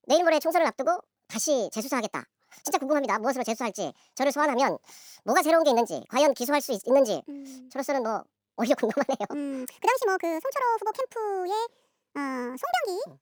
내일 모레 총선을 앞두고 다시 재수사하겠다. 진짜 궁금합니다. 아, 무엇으로 재수사할지 저를 소환하면. 뭐가 새로운 게 있는지 과연 기소할 수 있, 있는지 음. 저로서는 뭐 오히려 궁금하네요 음. 그 당시 뭐그 송철호 후보 캠프에 어~ 송병기